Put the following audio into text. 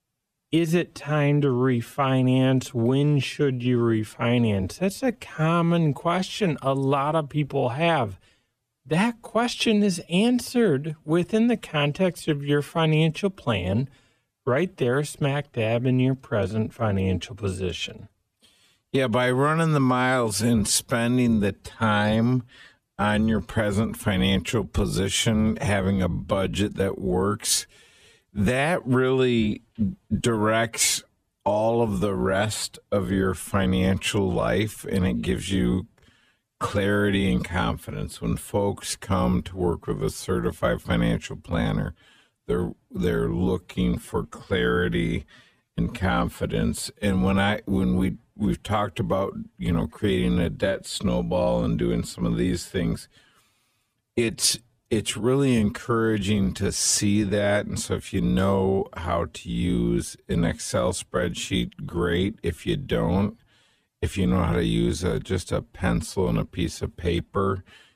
is it time to refinance when should you refinance that's a common question a lot of people have that question is answered within the context of your financial plan right there smack dab in your present financial position yeah by running the miles and spending the time on your present financial position having a budget that works that really directs all of the rest of your financial life and it gives you clarity and confidence when folks come to work with a certified financial planner they're they're looking for clarity and confidence and when i when we we've talked about you know creating a debt snowball and doing some of these things it's it's really encouraging to see that and so if you know how to use an excel spreadsheet great if you don't if you know how to use a, just a pencil and a piece of paper,